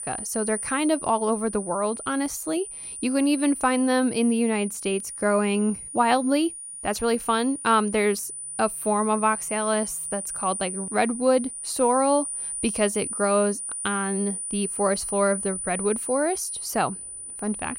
so they're kind of all over the world honestly you can even find them in the united states growing wildly that's really fun um, there's a form of oxalis that's called like redwood sorrel because it grows on the forest floor of the redwood forest. So, fun